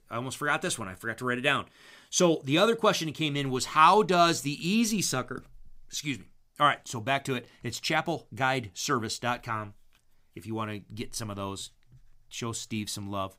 I almost forgot this one. I forgot to write it down. So the other question that came in was how does the Easy Sucker Excuse me. All right, so back to it. It's chapelguideservice.com. If you want to get some of those, show Steve some love.